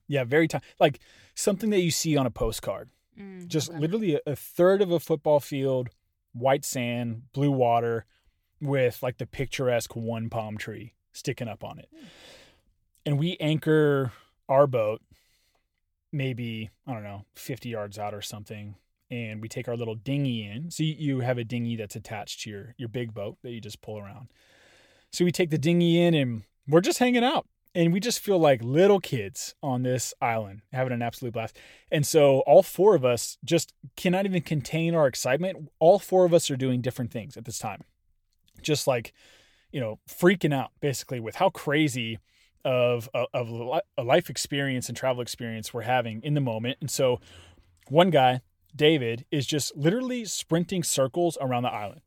yeah very tiny like something that you see on a postcard just literally a third of a football field white sand blue water with like the picturesque one palm tree sticking up on it and we anchor our boat maybe i don't know 50 yards out or something and we take our little dinghy in so you have a dinghy that's attached to your your big boat that you just pull around so we take the dinghy in and we're just hanging out and we just feel like little kids on this island having an absolute blast. And so all four of us just cannot even contain our excitement. All four of us are doing different things at this time, just like, you know, freaking out basically with how crazy of a of, of life experience and travel experience we're having in the moment. And so one guy, David, is just literally sprinting circles around the island.